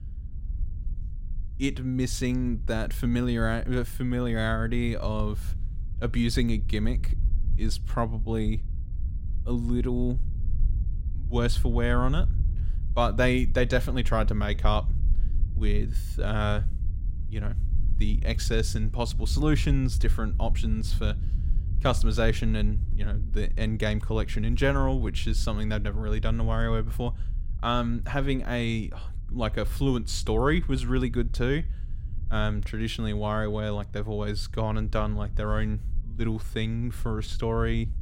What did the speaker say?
it missing that familiar, the familiarity of abusing a gimmick is probably. A little worse for wear on it, but they, they definitely tried to make up with uh, you know the excess and possible solutions, different options for customization, and you know the end game collection in general, which is something they've never really done to WarioWare before. Um, having a like a fluent story was really good too. Um, traditionally, WarioWare like they've always gone and done like their own little thing for a story